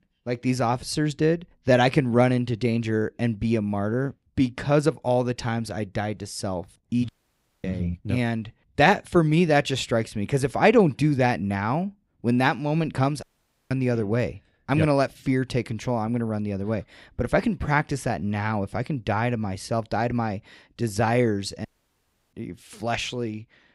like these officers did, that I can run into danger and be a martyr because of all the times i died to self each day mm-hmm. yep. and that for me that just strikes me because if i don't do that now when that moment comes run the other way i'm yep. gonna let fear take control i'm gonna run the other way but if i can practice that now if i can die to myself die to my desires and fleshly